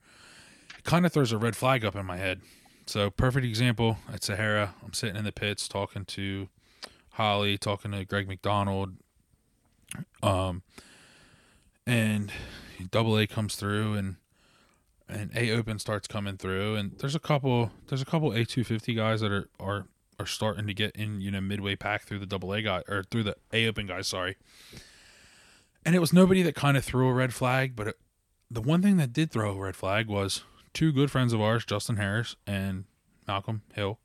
it kind of throws a red flag up in my head. So perfect example at Sahara. I'm sitting in the pits talking to Holly, talking to Greg McDonald, um, and Double A comes through and and A Open starts coming through and there's a couple there's a couple A250 guys that are, are, are starting to get in you know midway pack through the Double A guy or through the A Open guys sorry. And it was nobody that kind of threw a red flag, but it, the one thing that did throw a red flag was. Two good friends of ours, Justin Harris and Malcolm Hill,